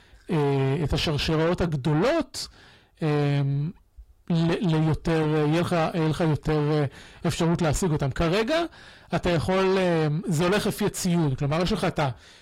את השרשראות הגדולות, ל... ליותר, יהיה לך... יהיה לך יותר אפשרות להשיג אותם. כרגע אתה יכול, זה הולך לפי הציוד, כלומר יש לך את